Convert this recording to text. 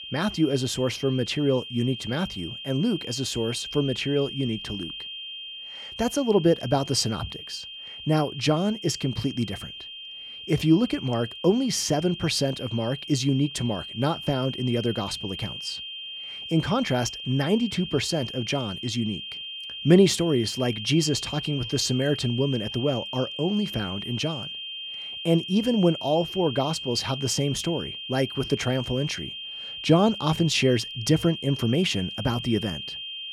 Matthew as a source for material unique to Matthew, and Luke as a source for material unique to Luke. That's a little bit about the synoptics. Now, John is completely different. If you look at Mark, only 7% of Mark is unique to Mark, not found in the other gospel accounts. In contrast, 92% of John is unique. Many stories, like Jesus talking with the Samaritan woman at the well, are only found in John. And even when all four gospels have the same story, like with the triumphal entry, John often shares different information about the event.